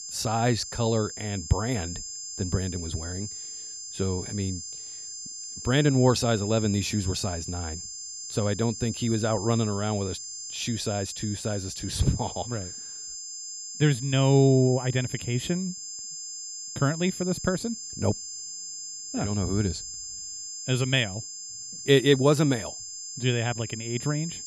size color, and brand than Brandon was wearing so I mean Brandon wore size eleven these shoes were size nine, so I don't think he was out running around with a shoe size two sizes too small right there's no identification currently for this person nope no. i don't know who it is as a male it it was a male. Do they have like an age range?